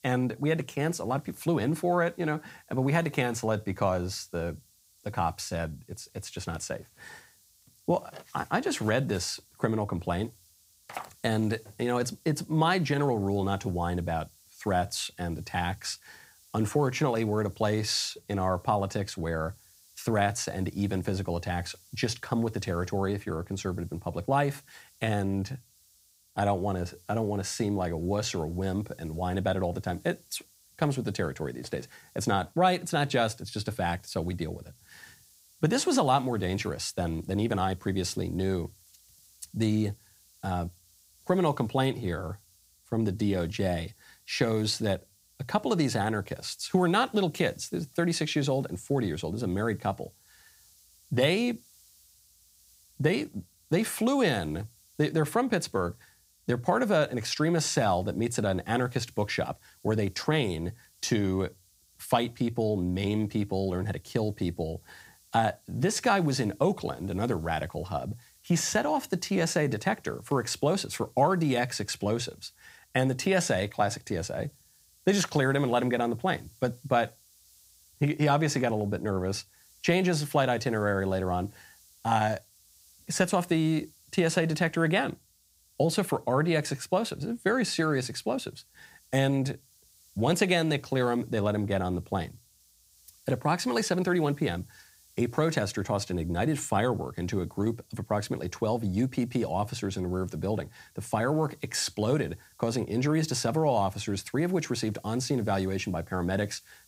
and we had to cancel. a lot of people flew in for it, you know, but we had to cancel it because the, the cops said it's, it's just not safe. Well, I just read this criminal complaint, and you know, it's, it's my general rule not to whine about threats and attacks. Unfortunately, we're at a place in our politics where threats and even physical attacks just come with the territory if you're a conservative in public life. And I don't want to I don't want to seem like a wuss or a wimp and whine about it all the time. It comes with the territory these days. It's not right. It's not just. It's just a fact. So we deal with it. But this was a lot more dangerous than, than even I previously knew. The uh, criminal complaint here from the DOJ shows that a couple of these anarchists who are not little kids, they're 36 years old and 40 years old, this is a married couple, they, they, they flew in. They, they're from Pittsburgh. They're part of a, an extremist cell that meets at an anarchist bookshop where they train to fight people, maim people, learn how to kill people. Uh, this guy was in Oakland, another radical hub. He set off the TSA detector for explosives, for RDX explosives. And the TSA, classic TSA, they just cleared him and let him get on the plane. But but he, he obviously got a little bit nervous, changes the flight itinerary later on, uh, sets off the TSA detector again, also for RDX explosives, very serious explosives. And once again, they clear him, they let him get on the plane. At approximately 7.31 p.m., a protester tossed an ignited firework into a group of approximately 12 UPP officers in the rear of the building. The firework exploded, causing injuries to several officers, three of which received on-scene evaluation by paramedics